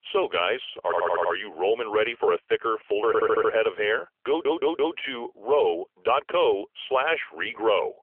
So, guys, are you Roman ready for a thicker, fuller head of hair? Go to row.co slash regrow.